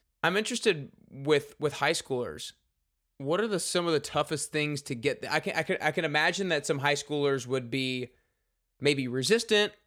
I'm interested with with high schoolers. What are the, some of the toughest things to get I can I can, I can imagine that some high schoolers would be maybe resistant